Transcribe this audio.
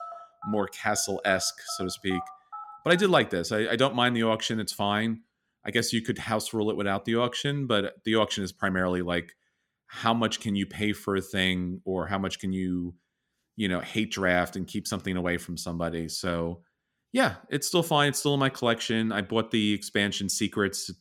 more castle-esque, so to speak. But I did like this. I, I don't mind the auction, it's fine. I guess you could house rule it without the auction, but the auction is primarily like how much can you pay for a thing, or how much can you, you know, hate draft and keep something away from somebody. So yeah, it's still fine, it's still in my collection. I bought the expansion secrets.